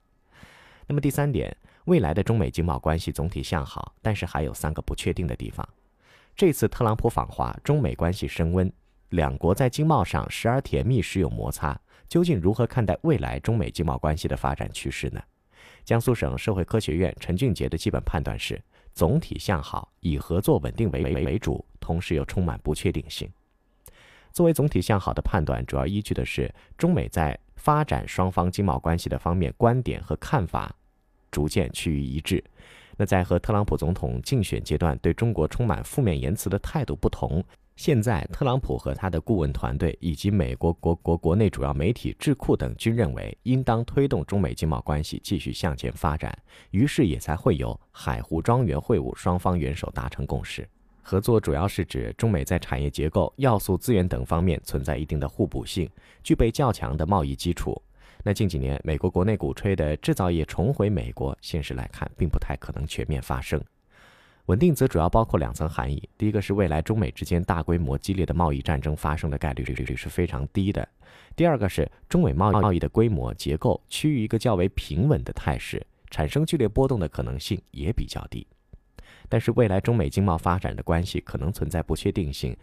。那么第三点。未来的中美经贸关系总体向好，但是还有三个不确定的地方。这次特朗普访华，中美关系升温，两国在经贸上时而甜蜜时有摩擦。究竟如何看待未来中美经贸关系的发展趋势呢？江苏省社会科学院陈俊杰的基本判断是：总体向好，以合作稳定为主，同时又充满不确定性。作为总体向好的判断，主要依据的是中美在发展双方经贸关系的方面观点和看法。逐渐趋于一致。那在和特朗普总统竞选阶段对中国充满负面言辞的态度不同，现在特朗普和他的顾问团队以及美国国内主要媒体、智库等均认为，应当推动中美经贸关系继续向前发展。于是也才会有海湖庄园会晤，双方元首达成共识。合作主要是指中美在产业结构、要素资源等方面存在一定的互补性，具备较强的贸易基础。那近几年，美国国内鼓吹的制造业重回美国，现实来看，并不太可能全面发生。稳定则主要包括两层含义：第一个是未来中美之间大规模激烈的贸易战争发生的概率是非常低的；第二个是中美贸易的规模结构趋于一个较为平稳的态势，产生剧烈波动的可能性也比较低。但是，未来中美经贸发展的关系可能存在不确定性